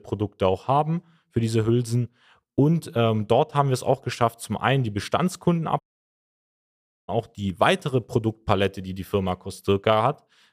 Produkte auch haben für diese Hülsen und ähm, dort haben wir es auch geschafft, zum einen die Bestandskunden abzuholen, auch die weitere Produktpalette, die die Firma Kostirka hat,